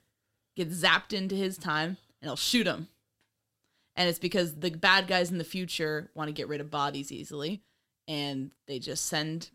get zapped into his time, and I'll shoot him. And it's because the bad guys in the future want to get rid of bodies easily. And they just send